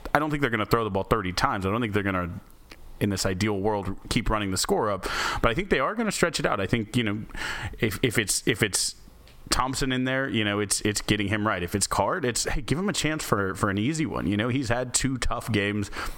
I don't think they're going to throw the ball thirty times. I don't think they're going to, in this ideal world, keep running the score up. But I think they are going to stretch it out. I think you know, if, if it's if it's Thompson in there, you know, it's it's getting him right. If it's Card, it's hey, give him a chance for for an easy one. You know, he's had two tough games